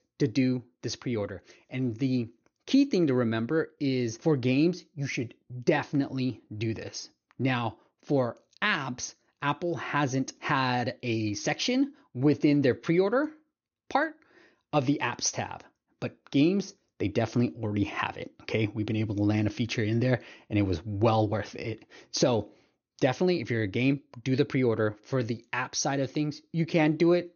To do this pre order. And the key thing to remember is for games, you should definitely do this. Now, for apps, Apple hasn't had a section within their pre order part of the apps tab, but games, they definitely already have it. Okay. We've been able to land a feature in there and it was well worth it. So, definitely, if you're a game, do the pre order. For the app side of things, you can do it.